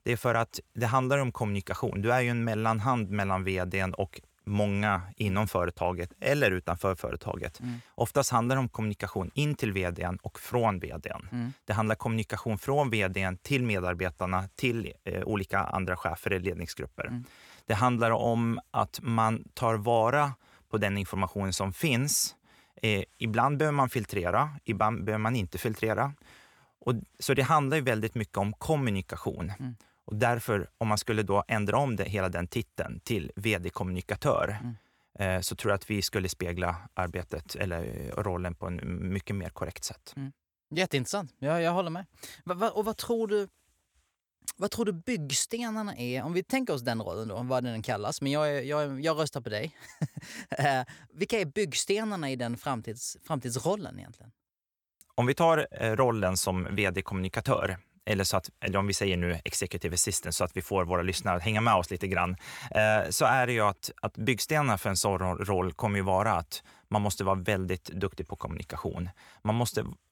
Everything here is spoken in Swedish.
det är för att det handlar om kommunikation. Du är ju en mellanhand mellan vdn och många inom företaget eller utanför företaget. Mm. Oftast handlar det om kommunikation in till vdn och från vdn. Mm. Det handlar om kommunikation från vdn till medarbetarna till eh, olika andra chefer eller ledningsgrupper. Mm. Det handlar om att man tar vara på den information som finns. Eh, ibland behöver man filtrera, ibland behöver man inte filtrera. Och, så det handlar väldigt mycket om kommunikation. Mm. Och Därför, om man skulle då ändra om hela den titeln till VD-kommunikatör, mm. så tror jag att vi skulle spegla arbetet, eller rollen på ett mycket mer korrekt sätt. Mm. Jätteintressant. Jag, jag håller med. Och vad, och vad, tror du, vad tror du byggstenarna är? Om vi tänker oss den rollen, då, vad den kallas, men jag, jag, jag röstar på dig. Vilka är byggstenarna i den framtids, framtidsrollen egentligen? Om vi tar rollen som VD-kommunikatör. Eller, så att, eller om vi säger nu Executive assistant så att vi får våra lyssnare att hänga med oss lite grann, så är det ju att, att byggstenarna för en sådan roll kommer ju vara att man måste vara väldigt duktig på kommunikation. Man måste